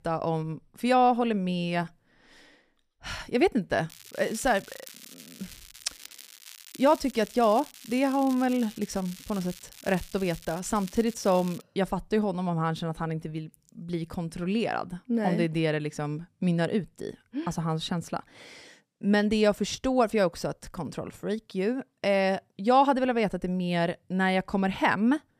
om, för jag håller med, jag vet inte. Så här, jag tycker att ja, det har hon väl liksom på något sätt rätt att veta. Samtidigt som jag fattar ju honom om han känner att han inte vill bli kontrollerad. Nej. Om det är det det liksom minnar ut i, mm. alltså hans känsla. Men det jag förstår, för jag är också ett control freak ju. Eh, jag hade velat veta att det är mer när jag kommer hem